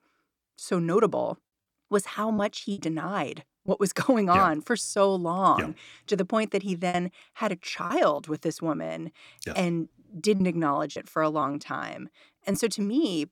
so notable was how much he denied what was going on yeah. for so long yeah. to the point that he then had a child with this woman yeah. and didn't acknowledge it for a long time. And so to me,